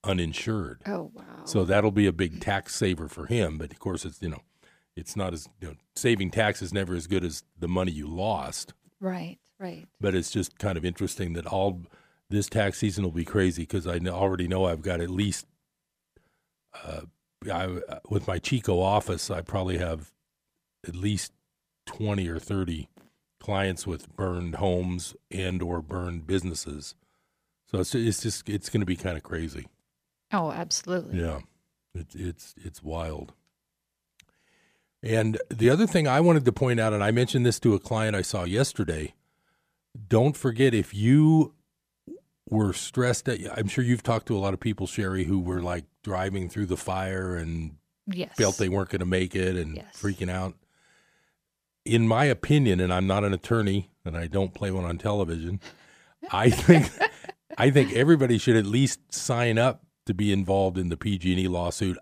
uninsured. Oh, wow. So that'll be a big tax saver for him. But of course, it's, you know, it's not as you know, saving tax is never as good as the money you lost. Right, right. But it's just kind of interesting that all this tax season will be crazy because I already know I've got at least, uh, I, with my Chico office, I probably have at least 20 or 30 clients with burned homes and or burned businesses so it's, it's just it's going to be kind of crazy oh absolutely yeah it, it's it's wild and the other thing i wanted to point out and i mentioned this to a client i saw yesterday don't forget if you were stressed at i'm sure you've talked to a lot of people sherry who were like driving through the fire and yes. felt they weren't going to make it and yes. freaking out in my opinion and i'm not an attorney and i don't play one on television I think, I think everybody should at least sign up to be involved in the pg&e lawsuit